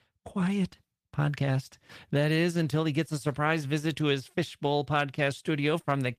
quiet podcast, that is, until he gets a surprise visit to his fishbowl podcast studio from the